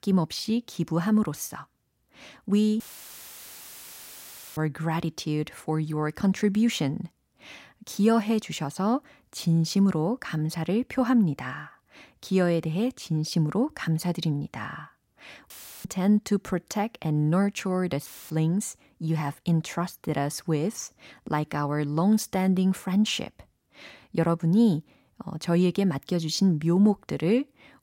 기부함으로써. We our gratitude for your contribution. 기여해 주셔서 진심으로 감사를 표합니다. 기여에 대해 진심으로 감사드립니다. intend to protect and nurture the seedlings you have entrusted us with like our long-standing friendship. 여러분이 저희에게 맡겨주신 묘목들을